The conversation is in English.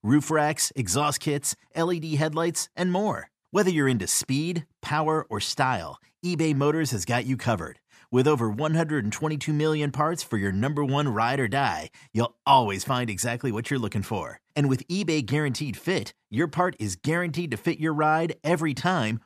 roof racks, exhaust kits, LED headlights, and more. Whether you're into speed, power, or style, eBay Motors has got you covered. With over 122 million parts for your number one ride or die, you'll always find exactly what you're looking for. And with eBay Guaranteed Fit, your part is guaranteed to fit your ride every time